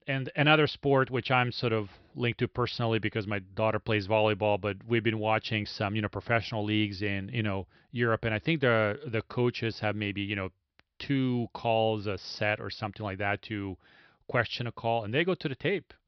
and another sport which I'm sort of linked to personally because my daughter plays volleyball but we've been watching some you know professional leagues in you know Europe and I think the the coaches have maybe you know two calls a set or something like that to Question a call, and they go to the tape